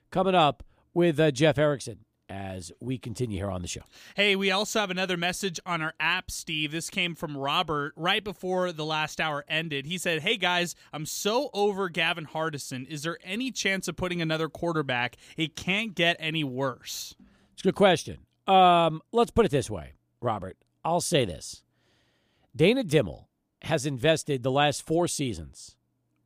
coming up with uh, Jeff Erickson as we continue here on the show. Hey, we also have another message on our app, Steve. This came from Robert right before the last hour ended. He said, Hey, guys, I'm so over Gavin Hardison. Is there any chance of putting another quarterback? It can't get any worse. It's a good question. Um, let's put it this way, Robert. I'll say this Dana Dimmel. Has invested the last four seasons